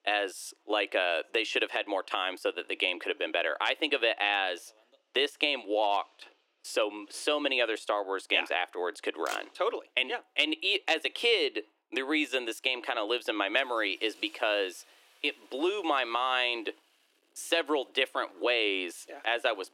as like uh they should have had more time so that the game could have been better i think of it as this game walked so so many other star wars games yeah. afterwards could run totally and yeah and e- as a kid. The reason this game kind of lives in my memory is because it blew my mind several different ways yeah. as I was